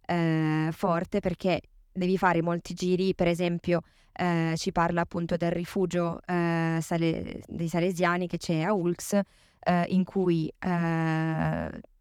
eh, forte, perché devi fare molti giri, per esempio. Uh, ci parla appunto del rifugio uh, sale- dei salesiani che c'è a Ulx uh, in cui uh, uh,